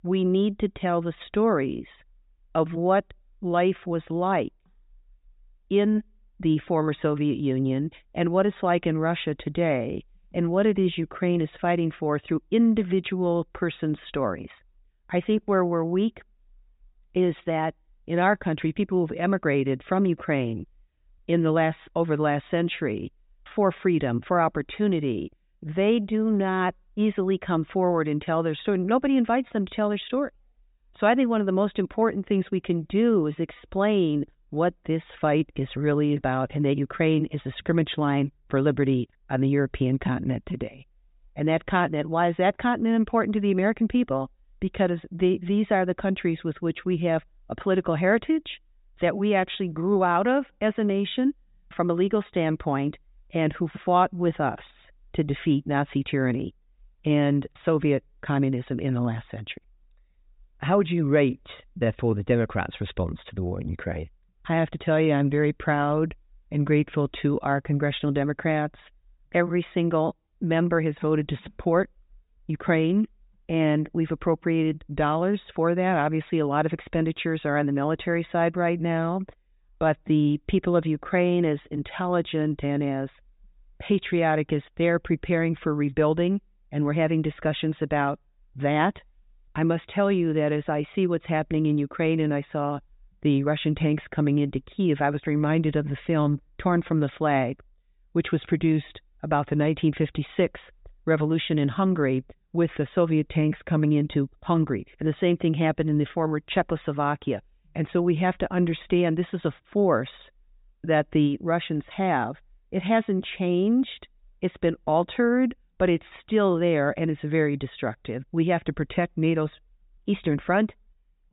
we need to tell the stories of what life was like in the former Soviet Union and what it's like in Russia today and what it is Ukraine is fighting for through individual person stories. I think where we're weak is that in our country, people who've emigrated from Ukraine in the last over the last century for freedom, for opportunity, they do not easily come forward and tell their story. Nobody invites them to tell their story. So I think one of the most important things we can do is explain what this fight is really about, and that Ukraine is the scrimmage line for liberty on the European continent today. And that continent why is that continent important to the American people? Because they, these are the countries with which we have a political heritage that we actually grew out of as a nation from a legal standpoint and who fought with us to defeat Nazi tyranny and Soviet communism in the last century. How would you rate, therefore, the Democrats' response to the war in Ukraine? I have to tell you, I'm very proud and grateful to our congressional Democrats. Every single member has voted to support Ukraine, and we've appropriated dollars for that. Obviously, a lot of expenditures are on the military side right now, but the people of Ukraine, as intelligent and as patriotic as they're preparing for rebuilding, and we're having discussions about that. I must tell you that as I see what's happening in Ukraine and I saw the Russian tanks coming into Kiev. I was reminded of the film Torn from the Flag, which was produced about the 1956 revolution in Hungary with the Soviet tanks coming into Hungary. And the same thing happened in the former Czechoslovakia. And so we have to understand this is a force that the Russians have. It hasn't changed, it's been altered, but it's still there and it's very destructive. We have to protect NATO's Eastern Front